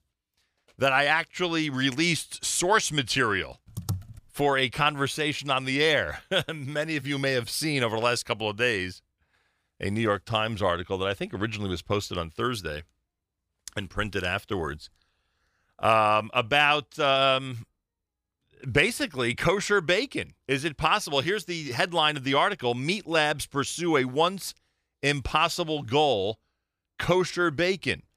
that I actually released source material for a conversation on the air. Many of you may have seen over the last couple of days a new york times article that i think originally was posted on thursday and printed afterwards um, about um, basically kosher bacon is it possible here's the headline of the article meat labs pursue a once impossible goal kosher bacon